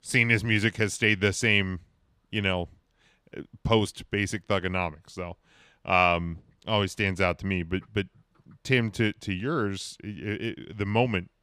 Cena's music has stayed the same, you know, post basic thugonomics, so um always stands out to me. But but Tim, to to yours, it, it, the moment